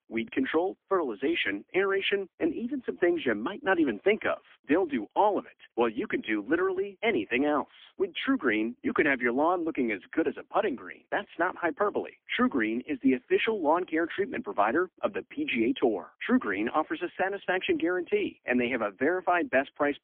weed control, fertilization, aeration, and even some things you might not even think of. They'll do all of it, while well, you could do literally anything else. With True Green, you can have your lawn looking as good as a putting green. That's not hyperbole. True green is the official lawn care treatment provider of the PGA Tour. True green offers a satisfaction guarantee, and they have a verified best price